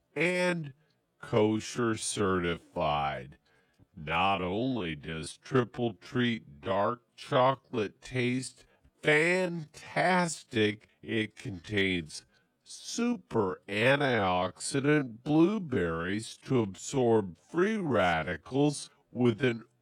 and kosher certified. Not only does Triple Treat dark chocolate taste fantastic, it contains super antioxidant blueberries to absorb free radicals with an